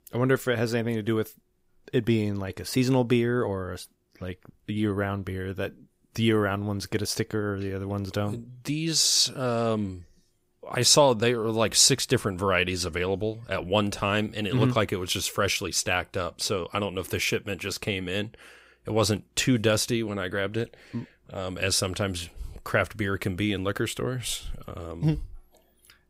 I wonder if it has anything to do with. It being like a seasonal beer or like a year round beer that the year round ones get a sticker or the other ones don't? These, um, I saw they were like six different varieties available at one time and it mm-hmm. looked like it was just freshly stacked up. So I don't know if the shipment just came in. It wasn't too dusty when I grabbed it, mm-hmm. um, as sometimes craft beer can be in liquor stores. Um,